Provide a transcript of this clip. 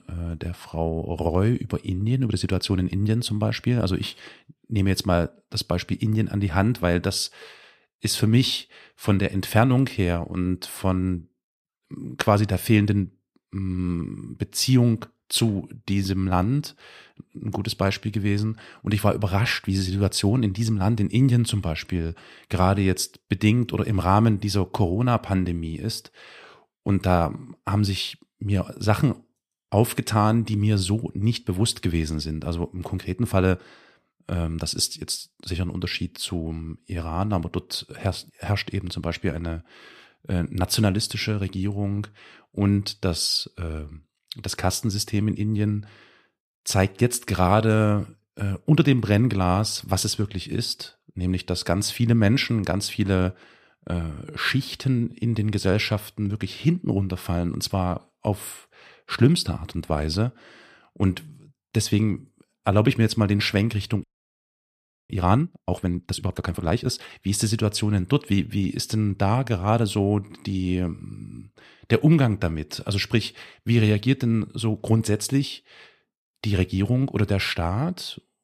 der Frau Roy über Indien, über die Situation in Indien zum Beispiel. Also ich nehme jetzt mal das Beispiel Indien an die Hand, weil das ist für mich von der Entfernung her und von quasi der fehlenden Beziehung zu diesem Land ein gutes Beispiel gewesen. Und ich war überrascht, wie die Situation in diesem Land, in Indien zum Beispiel, gerade jetzt bedingt oder im Rahmen dieser Corona-Pandemie ist. Und da haben sich mir Sachen aufgetan, die mir so nicht bewusst gewesen sind. Also im konkreten Falle, das ist jetzt sicher ein Unterschied zum Iran, aber dort herrscht eben zum Beispiel eine nationalistische Regierung und das, das Kastensystem in Indien zeigt jetzt gerade unter dem Brennglas, was es wirklich ist, nämlich dass ganz viele Menschen, ganz viele... Schichten in den Gesellschaften wirklich hinten runterfallen und zwar auf schlimmste Art und Weise. Und deswegen erlaube ich mir jetzt mal den Schwenk Richtung Iran, auch wenn das überhaupt gar kein Vergleich ist. Wie ist die Situation denn dort? Wie, wie ist denn da gerade so die, der Umgang damit? Also sprich, wie reagiert denn so grundsätzlich die Regierung oder der Staat?